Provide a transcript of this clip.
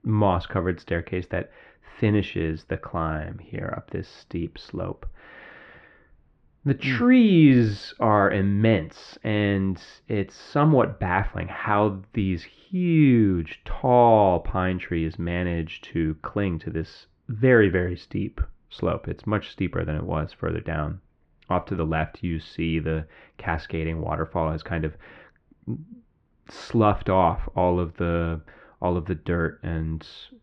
Moss covered staircase that finishes the climb here up this steep slope. The trees are immense, and it's somewhat baffling how these huge, tall pine trees manage to cling to this very, very steep slope. It's much steeper than it was further down. Off to the left, you see the cascading waterfall has kind of sloughed off all of the all of the dirt and